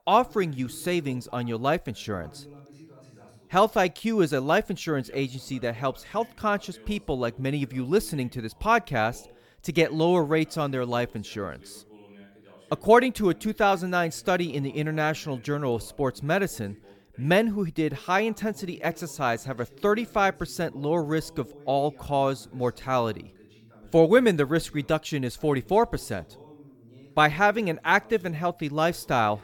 offering you savings on your life insurance. Health IQ is a life insurance agency that helps health conscious people like many of you listening to this podcast to get lower rates on their life insurance. According to a 2009 study in the International Journal of Sports Medicine, men who did high intensity exercise have a 35% lower risk of all cause mortality. For women, the risk reduction is 44%. By having an active and healthy lifestyle,